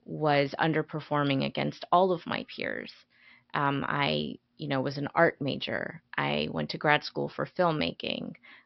was underperforming against all of my peers. Um, I, you know, was an art major. I went to grad school for filmmaking.